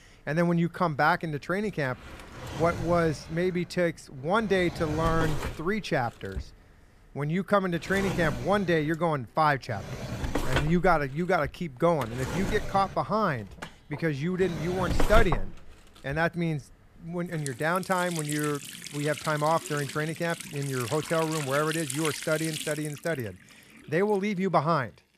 and then when you come back into training camp what was maybe takes one day to learn three chapters when you come into training camp one day you're going five chapters and you gotta you gotta keep going and if you get caught behind because you didn't you weren't studying and that means when in your downtime, when you're we have time off during training camp in your hotel room, wherever it is, you are studying, studying, studying. They will leave you behind.